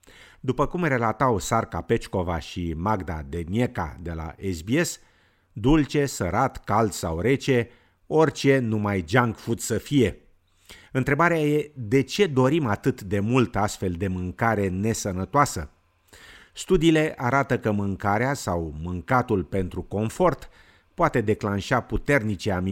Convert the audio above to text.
După cum relatau Sarca Pecicova și Magda Denieca de la SBS, dulce, sărat, cald sau rece, orice numai junk food să fie. Întrebarea e de ce dorim atât de mult astfel de mâncare nesănătoasă? Studiile arată că mâncarea sau mâncatul pentru confort poate declanșa puternice